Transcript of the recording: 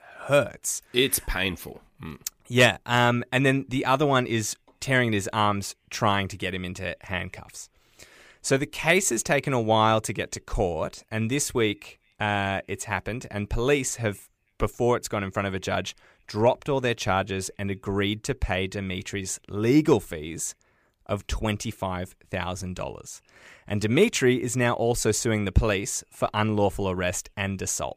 hurts. It's painful. Mm. Yeah. Um, and then the other one is tearing his arms, trying to get him into handcuffs. So, the case has taken a while to get to court, and this week uh, it's happened. And police have, before it's gone in front of a judge, dropped all their charges and agreed to pay Dimitri's legal fees of $25,000. And Dimitri is now also suing the police for unlawful arrest and